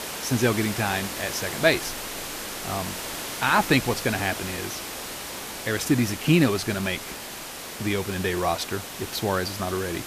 Sinzel getting time at second base. Um, I think what's going to happen is Aristides Aquino is going to make the opening day roster if Suarez is not already,